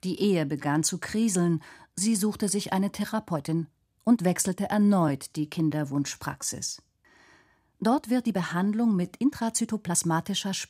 Die Ehe begann zu kriseln. Sie suchte sich eine Therapeutin und wechselte erneut die Kinderwunschpraxis. Dort wird die Behandlung mit intrazytoplasmatischer